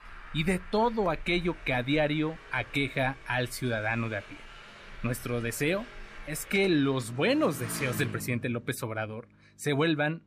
y de todo aquello que a diario aqueja al ciudadano de a pie. Nuestro deseo es que los buenos deseos del presidente López Obrador se vuelvan